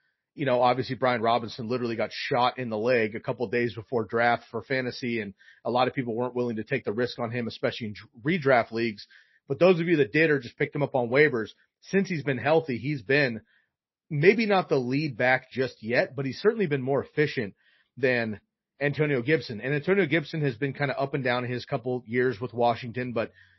you know, obviously Brian Robinson literally got shot in the leg a couple of days before draft for fantasy. And a lot of people weren't willing to take the risk on him, especially in redraft leagues. But those of you that did or just picked him up on waivers, since he's been healthy, he's been maybe not the lead back just yet, but he's certainly been more efficient than Antonio Gibson. And Antonio Gibson has been kind of up and down in his couple years with Washington, but